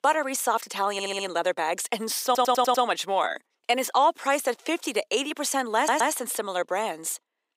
buttery soft Italian leather bags, and so much more. And is all priced at fifty to eighty percent less than similar brands.